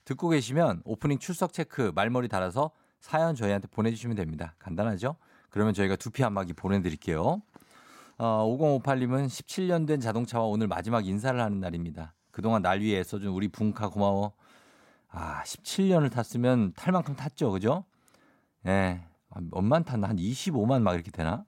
듣고 계시면 오프닝 출석 체크, 말머리 달아서 사연 저희한테 보내주시면 됩니다. 간단하죠? 그러면 저희가 두피 안마기 보내드릴게요. 아, 어, 5058님은 17년 된 자동차와 오늘 마지막 인사를 하는 날입니다. 그동안 날 위해 애써준 우리 붕카 고마워. 아, 17년을 탔으면 탈 만큼 탔죠, 그죠? 예. 네. 엄 몇만 탔나? 한 25만 막 이렇게 되나?